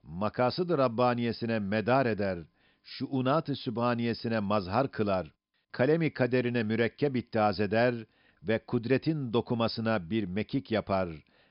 Makasıdır Rabbaniyesine medar eder.'' şu ı sübhaniyesine mazhar kılar, kalemi kaderine mürekkep ittiaz eder ve kudretin dokumasına bir mekik yapar